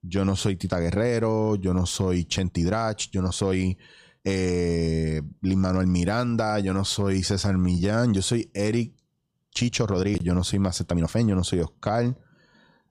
yo no soy Tita Guerrero, yo no soy Chenti Drach, yo no soy Liz Manuel Miranda, yo no soy César Millán, yo soy Eric Chicho Rodríguez, yo no soy Macetaminofen, yo no soy Oscar,